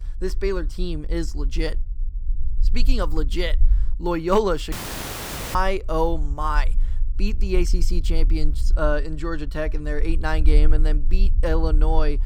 This Baylor team is legit. Speaking of legit Loyola Chicago, my oh my, beat the ACC champions uh, in Georgia Tech in their eight nine game, and then beat Illinois